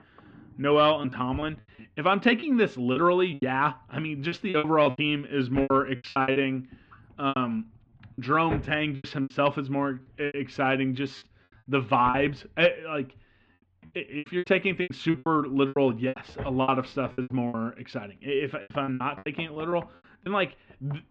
Noel and Tomlin? If I'm taking this literally, yeah. I mean, just the overall team is more exciting. Um, Jerome Tang just himself is more exciting. Just the vibes. Like, if you're taking things super literal, yes, a lot of stuff is more exciting. If, if I'm not taking it literal, then like th-